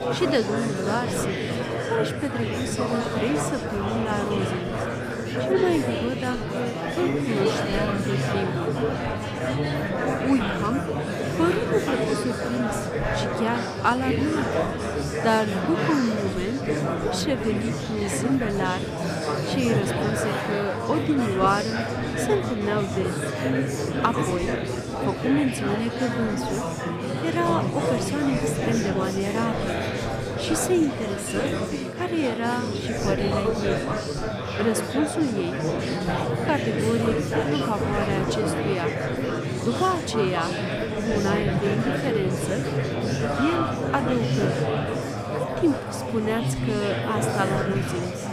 și de domnul Darcy, care își petrecuseră trei săptămâni la Rosings și îl mai întrebă dacă îl cunoștea pe primul. Wickham păru neplăcut surprins și chiar alarmat, dar după un moment își reveni cu un zâmbet larg și îi răspunse că odinioară se întâlneau des. Apoi, făcu mențiune că dânsul era o persoană extrem de manierată și se interesă care era și părerea ei. Răspunsul ei fu categoric în favoarea acestuia. După aceea, cu un aer de indiferență, el adăugă Cât timp spuneați că asta la Rosings?